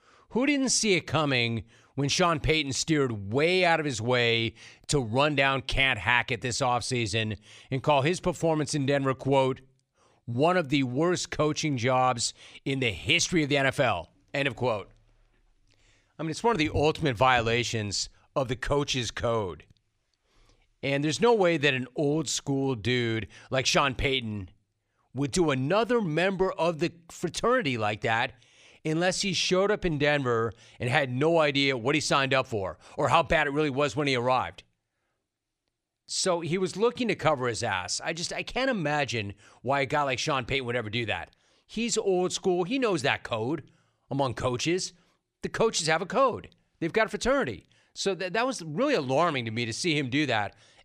who didn't see it coming when Sean Payton steered way out of his way to run down Cant Hackett this offseason and call his performance in Denver, quote, one of the worst coaching jobs in the history of the NFL, end of quote. I mean, it's one of the ultimate violations of the coach's code. And there's no way that an old school dude like Sean Payton would do another member of the fraternity like that. Unless he showed up in Denver and had no idea what he signed up for or how bad it really was when he arrived. So he was looking to cover his ass. I just, I can't imagine why a guy like Sean Payton would ever do that. He's old school. He knows that code among coaches. The coaches have a code, they've got a fraternity. So th- that was really alarming to me to see him do that.